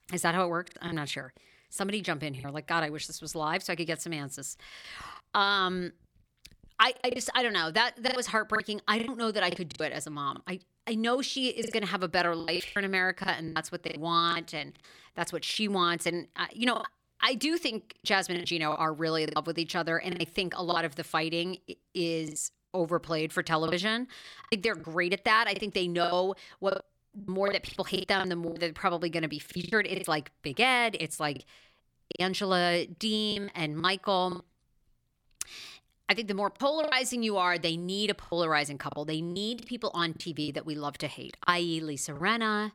Is that how it works? I'm not sure. Somebody jump in here. Like god, I wish this was live so I could get some answers. Um I, I just i don't know that that was heartbreaking i don't know that i could do it as a mom i i know she is going to have a better life here in america and that's what they want and that's what she wants and uh, you know i do think jasmine and gino are really in love with each other and i think a lot of the fighting is overplayed for television i think they're great at that i think they know what the more that people hate them the more they're probably going to be featured it's like big ed it's like angela deem and michael i think the more polarizing you are they need a polarizing couple they need people on tv that we love to hate i.e lisa rena